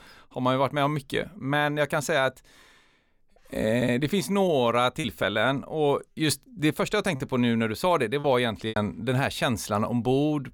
har man ju varit med om mycket. Men jag kan säga att eh, det finns några tillfällen och just det första jag tänkte på nu när du sa det, det var egentligen den här känslan ombord